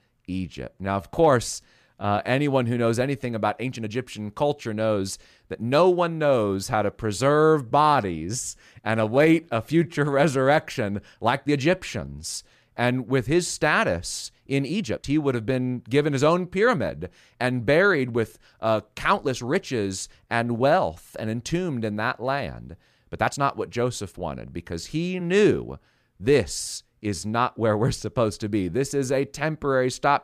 Egypt. Now, of course, uh, anyone who knows anything about ancient Egyptian culture knows that no one knows how to preserve bodies and await a future resurrection like the Egyptians. And with his status in Egypt, he would have been given his own pyramid and buried with uh, countless riches and wealth and entombed in that land. But that's not what Joseph wanted because he knew this is not where we're supposed to be. This is a temporary